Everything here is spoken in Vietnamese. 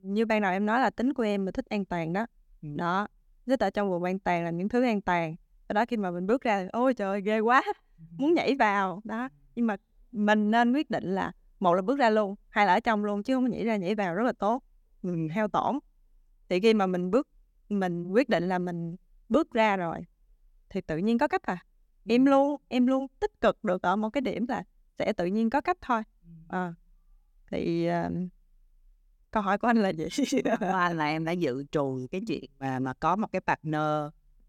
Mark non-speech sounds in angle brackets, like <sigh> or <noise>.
như ban đầu em nói là tính của em mà thích an toàn đó ừ. đó rất ở trong vùng an toàn là những thứ an toàn đó khi mà mình bước ra thì, ôi trời ơi ghê quá ừ. muốn nhảy vào đó ừ. nhưng mà mình nên quyết định là một là bước ra luôn hai là ở trong luôn chứ không có nhảy ra nhảy vào rất là tốt mình heo tổn thì khi mà mình bước mình quyết định là mình bước ra rồi thì tự nhiên có cách à em luôn em luôn tích cực được ở một cái điểm là sẽ tự nhiên có cách thôi à, thì uh, câu hỏi của anh là gì của anh là em đã dự trù cái <laughs> chuyện mà mà có một cái partner